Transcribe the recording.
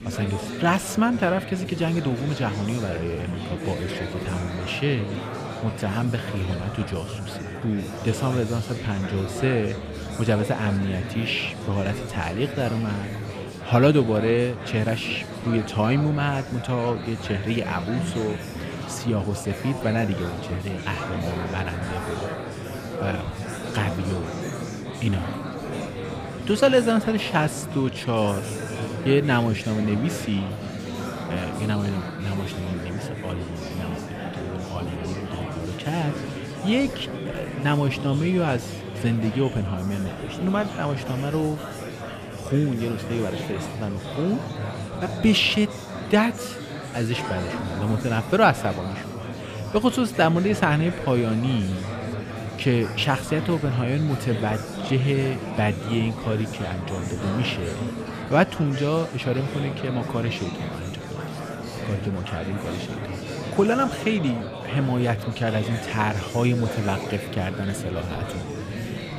آسنگس رسما طرف کسی که جنگ دوم جهانی رو برای امریکا باعث شد که تموم بشه متهم به خیانت و جاسوسی بود تو دسامبر 1953 مجوز امنیتیش به حالت تعلیق درآمد. حالا دوباره چهرش روی تایم اومد منتها چهره عبوس و سیاه و سفید و نه دیگه اون چهره قهرمان و برنده و قوی و اینا تو سال 1964 یه نمایشنامه نویسی یه نمایشنامه نویس آلمانی اینم مهمه که بدونیم آلمانی بود و این کارو کرد یک نمایشنامه ای از زندگی اوپنهایمر نوشت این اومد نمایشنامه رو خون یه نسخه براش فرستادن و خون و به شدت ازش بدش اومد و متنفر و عصبانی شد به خصوص در مورد صحنه پایانی که شخصیت اوپنهایمر متوجه بدی این کاری که انجام داده میشه و بعد تو اونجا اشاره میکنه که ما کار شیطان رو انجام دادیم کاری که ما کردیم کار شیطانی بود کلا هم خیلی حمایت میکرد از این طرحهای متوقف کردن سلاح اتمی